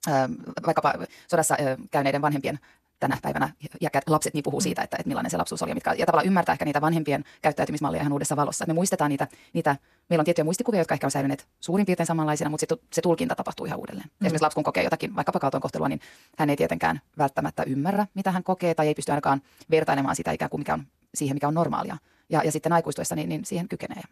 vaikkapa sodassa käyneiden vanhempien tänä päivänä iäkkäät lapset niin puhuu mm. siitä, että, että millainen se lapsuus oli ja, mitkä, ja tavallaan ymmärtää ehkä niitä vanhempien käyttäytymismalleja ihan uudessa valossa. Et me muistetaan niitä, niitä, meillä on tiettyjä muistikuvia, jotka ehkä on säilyneet suurin piirtein samanlaisena, mutta sitten se tulkinta tapahtuu ihan uudelleen. Mm. Ja esimerkiksi lapsi, kun kokee jotakin vaikkapa kohtelua, niin hän ei tietenkään välttämättä ymmärrä, mitä hän kokee tai ei pysty ainakaan vertailemaan sitä ikään kuin, mikä on – siihen, mikä on normaalia. Ja, ja sitten aikuistuessa niin, niin siihen kykenee. Ja